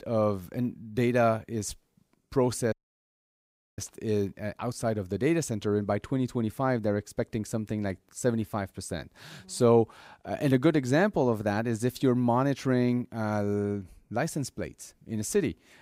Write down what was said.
of data is. Processed outside of the data center. And by 2025, they're expecting something like 75%. Mm-hmm. So, uh, and a good example of that is if you're monitoring uh, license plates in a city